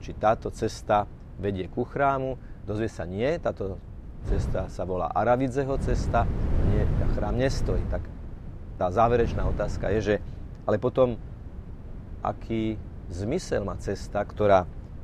či táto cesta vedie ku chrámu. Dozvie sa nie, táto cesta sa volá Aravidzeho cesta a, nie, a chrám nestojí. Tak tá záverečná otázka je, že ale potom, aký zmysel má cesta, ktorá